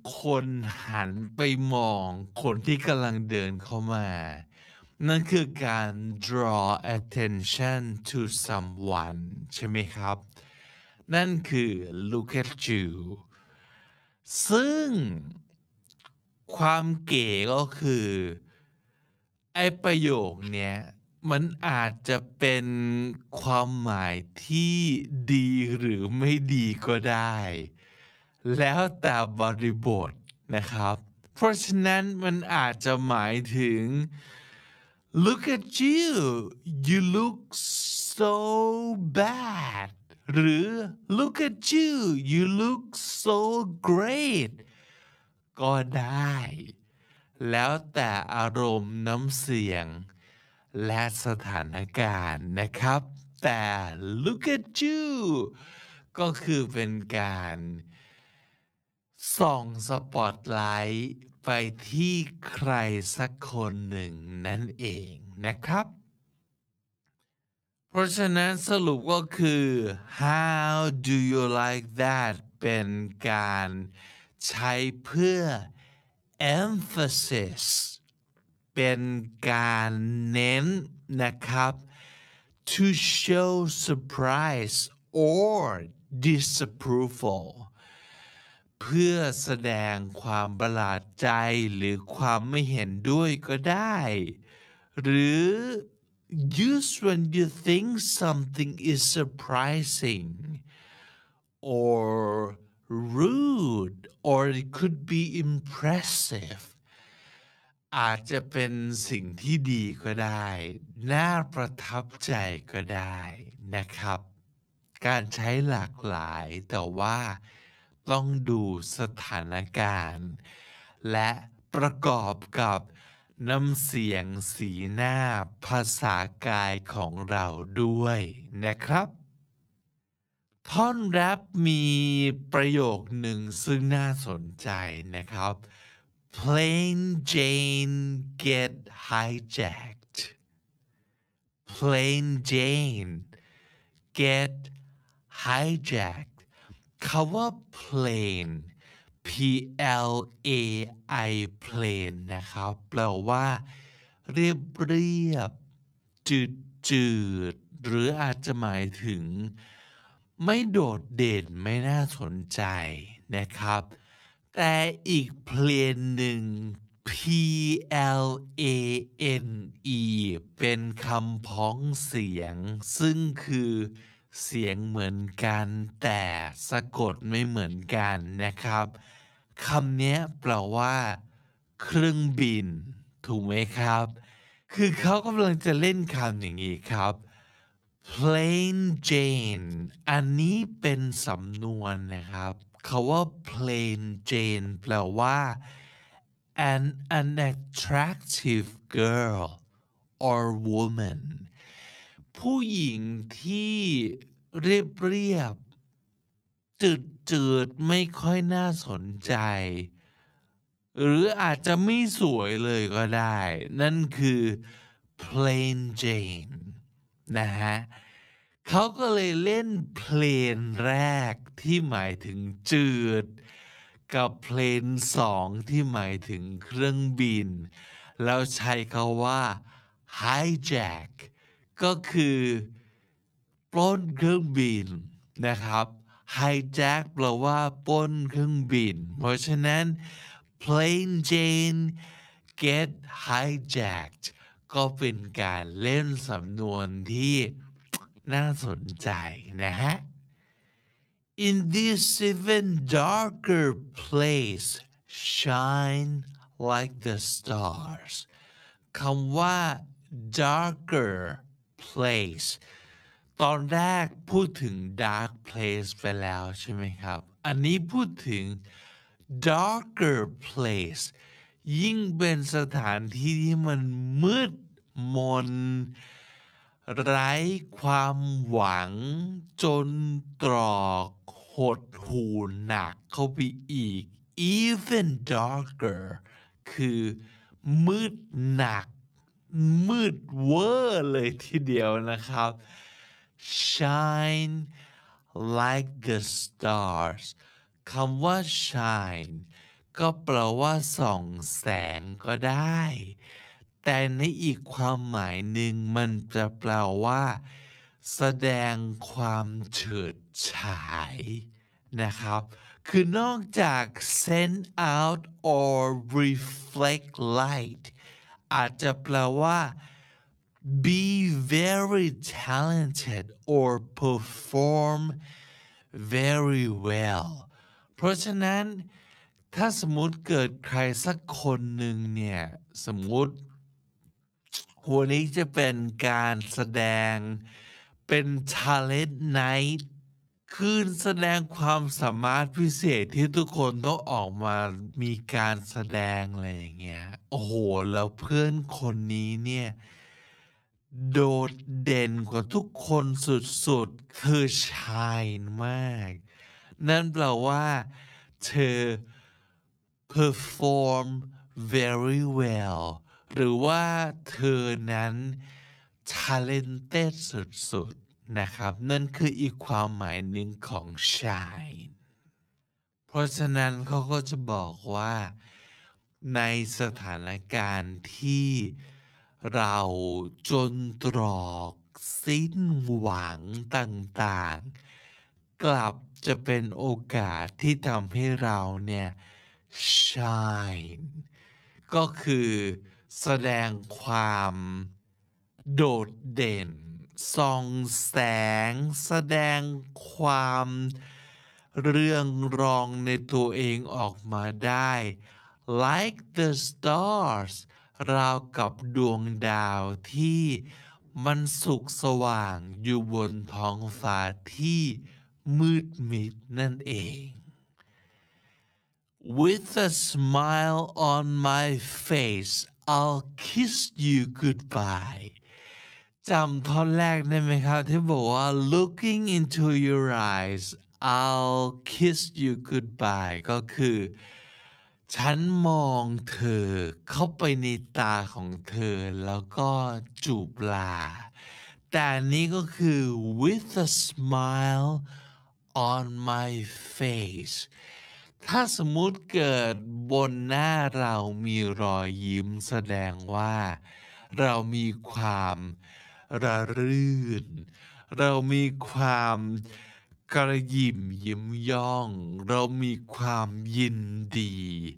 คนหันไปมองคนที่กำลังเดินเข้ามานั่นคือการ draw attention to someone ใช่ไหมครับนั่นคือ Look at you ซึ่งความเก๋ก็คือไอประโยคนี้มันอาจจะเป็นความหมายที่ดีหรือไม่ดีก็ได้แล้วแต่บริบทนะครับเพราะฉะนั้นมันอาจจะหมายถึง Look at you you look so bad หรือ Look at you you look so great ก็ได้แล้วแต่อารมณ์น้ำเสียงและสถานการณ์นะครับแต่ look at you ก็คือเป็นการส่องสปอตไลท์ไปที่ใครสักคนหนึ่งนั่นเองนะครับเพราะฉะนั้นสรุปก็คือ how do you like that เป็นการใช้เพื่อ emphasis เป็นการเน้นนะครับ to show surprise or disapproval เพื่อแสดงความประหลาดใจหรือความไม่เห็นด้วยก็ได้หรือ use when you think something is surprising or rude or it could be impressive อาจจะเป็นสิ่งที่ดีก็ได้น่าประทับใจก็ได้นะครับการใช้หลากหลายแต่ว่าต้องดูสถานการณ์และประกอบกับน้ำเสียงสีหน้าภาษากายของเราด้วยนะครับท่อนแรปมีประโยคหนึ่งซึ่งน่าสนใจนะครับ plain jane get hijacked plain jane get hijacked คาว่า plain p-l-a-i plain นะครับแปลว,ว่าเรียบเรียบจืดๆหรืออาจจะหมายถึงไม่โดดเด่นไม่น่าสนใจนะครับแต่อีกเพลยนหนึ่ง P L A N E เป็นคำพ้องเสียงซึ่งคือเสียงเหมือนกันแต่สะกดไม่เหมือนกันนะครับคำนี้แปลว่าเครื่องบินถูกไหมครับคือเขากำลังจะเล่นคำอย่างนี้ครับ plain Jane อันนี้เป็นสำนวนนะครับคาว่า plain Jane แปลว่า an unattractive girl or woman ผู้หญิงที่เรียบเรียบจืดๆืไม่ค่อยน่าสนใจหรืออาจจะไม่สวยเลยก็ได้นั่นคือ plain Jane นะฮะเขาก็เลยเล่นเพลงแรกที่หมายถึงจืดกับเพลงสองที่หมายถึงเครื่องบินแล้วใช้คาว่า hijack ก็คือปล้นเครื่องบินนะครับ hijack แปลว่าปล้นเครื่องบินเพราะฉะนั้น plane Jane get hijacked ก็เป็นการเล่นสำนวนที่น่าสนใจนะฮะ in this even darker place shine like the stars คำว่า darker place ตอนแรกพูดถึง dark place ไปแล้วใช่ไหมครับอันนี้พูดถึง darker place ยิ่งเป็นสถานที่ที่มันมืดมนไร้ความหวังจนตรอกหดหูหนักเข้าไปอีก even darker คือมือดหนักมืดเวอร์เลยทีเดียวนะครับ shine like the stars คำว่า shine ก็แปลว่าส่องแสงก็ได้แต่ในอีกความหมายหนึ่งมันจะแปลว่าแสดงความเฉิดฉายนะครับคือนอกจาก send out or reflect light อาจจะแปลว่า be very talented or perform very well เพราะฉะนั้นถ้าสมมติเกิดใครสักคนหนึ่งเนี่ยสมมุติวันนี้จะเป็นการแสดงเป็น t e l เล n ไนท์ขึ้นแสดงความสามารถพิเศษที่ทุกคนต้องออกมามีการแสดงอะไรอย่างเงี้ยโอ้โ oh, หแล้วเพื่อนคนนี้เนี่ยโดดเด่นกว่าทุกคนสุดๆคือชาย e มากนั่นแปลว่าเธอ perform very well หรือว่าเธอนั้น Talented สุดๆนะครับนั่นคืออีกความหมายหนึ่งของ shine เพราะฉะนั้นเขาก็จะบอกว่าในสถานการณ์ที่เราจนตรอกสิ้นหวังต่างๆกลับจะเป็นโอกาสที่ทำให้เราเนี่ย shine ก็คือแสดงความโดดเด่นส่องแสงแสดงความเรื่องรองในตัวเองออกมาได้ like the stars ราวกับดวงดาวที่มันสุกสว่างอยู่บนท้องฟ้าที่มืดมิดนั่นเอง with a smile on my face I'll kiss you goodbye จำท่อนแรกได้ไหมครับที่บอกว่า looking into your eyes I'll kiss you goodbye ก็คือฉันมองเธอเข้าไปในตาของเธอแล้วก็จูบลาแต่นี้ก็คือ with a smile On my face ถ้าสมมุติเกิดบนหน้าเรามีรอยยิ้มแสดงว่าเรามีความระรื่นเรามีความกระยิมยิ้มย่องเรามีความยินดี